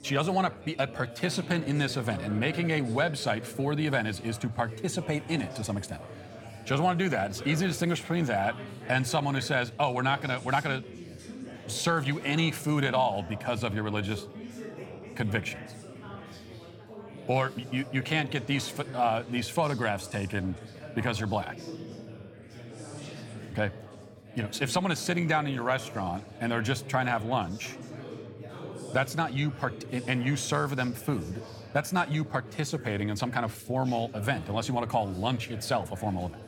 She doesn't want to be a participant in this event. And making a website for the event is, is to participate in it to some extent. She doesn't want to do that. It's easy to distinguish between that and someone who says, "Oh, we're not gonna we're not gonna serve you any food at all because of your religious convictions," or "You, you can't get these uh, these photographs taken because you're black." Okay you know if someone is sitting down in your restaurant and they're just trying to have lunch that's not you part- and you serve them food that's not you participating in some kind of formal event unless you want to call lunch itself a formal event